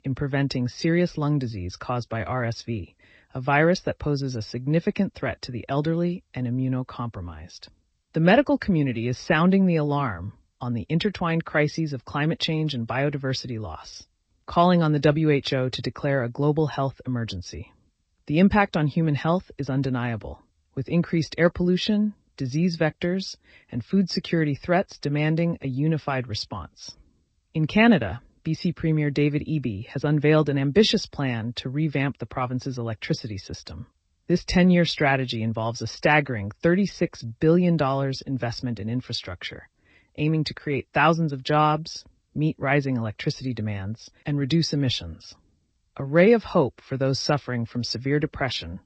in preventing serious lung disease caused by RSV, a virus that poses a significant threat to the elderly and immunocompromised. The medical community is sounding the alarm on the intertwined crises of climate change and biodiversity loss. Calling on the WHO to declare a global health emergency. The impact on human health is undeniable, with increased air pollution, disease vectors, and food security threats demanding a unified response. In Canada, BC Premier David Eby has unveiled an ambitious plan to revamp the province's electricity system. This 10 year strategy involves a staggering $36 billion investment in infrastructure, aiming to create thousands of jobs meet rising electricity demands and reduce emissions A ray of hope for those suffering from severe depression